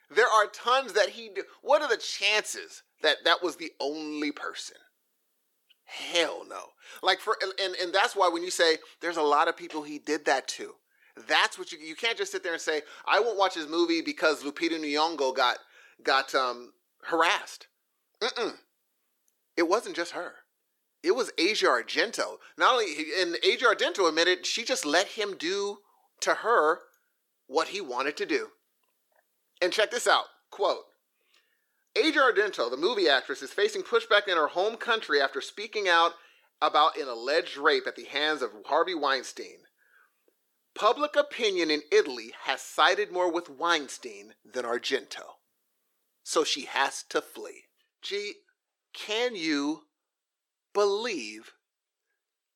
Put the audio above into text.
there are tons that he what are the chances that that was the only person hell no like for and, and that's why when you say there's a lot of people he did that to that's what you, you can't just sit there and say i won't watch his movie because Lupita Nyong'o got got um harassed Mm-mm. it wasn't just her it was Asia Argento not only and Asia Argento admitted she just let him do to her what he wanted to do. And check this out. Quote Aja Argento, the movie actress, is facing pushback in her home country after speaking out about an alleged rape at the hands of Harvey Weinstein. Public opinion in Italy has sided more with Weinstein than Argento. So she has to flee. Gee, can you believe